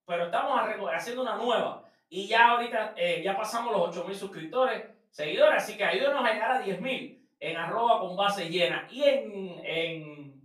pero estamos a recu- haciendo una nueva. Y ya ahorita eh, ya pasamos los 8 mil suscriptores, seguidores. Así que ayúdenos a llegar a 10.000 mil en arroba con bases llenas. Y en, en,